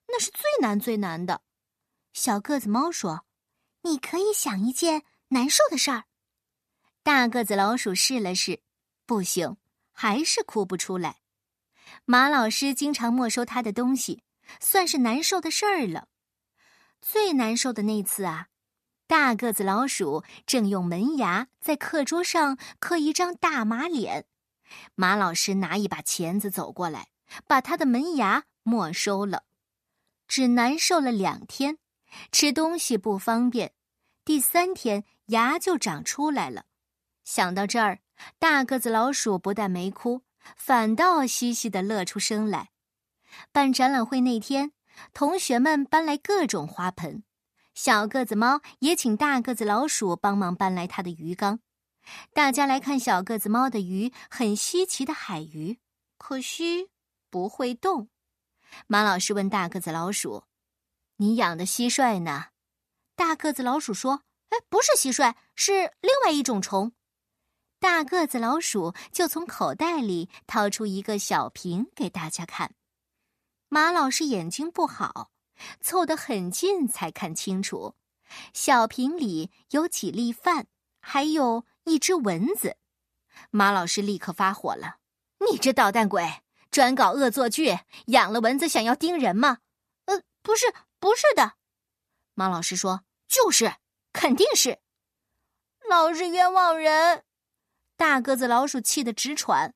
那是最难最难的。小个子猫说：“你可以想一件难受的事儿。”大个子老鼠试了试，不行。还是哭不出来。马老师经常没收他的东西，算是难受的事儿了。最难受的那次啊，大个子老鼠正用门牙在课桌上刻一张大马脸，马老师拿一把钳子走过来，把他的门牙没收了。只难受了两天，吃东西不方便。第三天牙就长出来了。想到这儿。大个子老鼠不但没哭，反倒嘻嘻的乐出声来。办展览会那天，同学们搬来各种花盆，小个子猫也请大个子老鼠帮忙搬来它的鱼缸。大家来看小个子猫的鱼，很稀奇的海鱼，可惜不会动。马老师问大个子老鼠：“你养的蟋蟀呢？”大个子老鼠说：“哎，不是蟋蟀，是另外一种虫。”大个子老鼠就从口袋里掏出一个小瓶给大家看。马老师眼睛不好，凑得很近才看清楚，小瓶里有几粒饭，还有一只蚊子。马老师立刻发火了：“你这捣蛋鬼，专搞恶作剧，养了蚊子想要叮人吗？”“呃，不是，不是的。”马老师说：“就是，肯定是，老师冤枉人。”大个子老鼠气得直喘